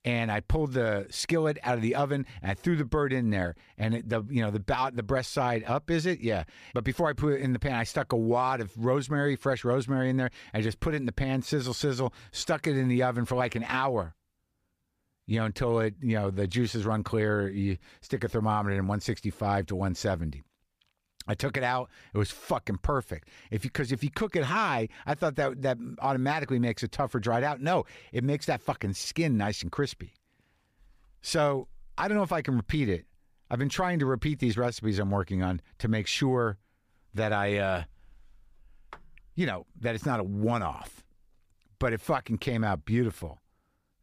And I pulled the skillet out of the oven and I threw the bird in there. And it, the you know, the bout the breast side up is it? Yeah. But before I put it in the pan, I stuck a wad of rosemary, fresh rosemary in there. I just put it in the pan, sizzle sizzle, stuck it in the oven for like an hour. You know, until it, you know, the juices run clear, you stick a thermometer in one hundred sixty five to one hundred seventy. I took it out. It was fucking perfect. because if, if you cook it high, I thought that that automatically makes it tougher, dried out. No, it makes that fucking skin nice and crispy. So I don't know if I can repeat it. I've been trying to repeat these recipes. I'm working on to make sure that I, uh, you know, that it's not a one off. But it fucking came out beautiful.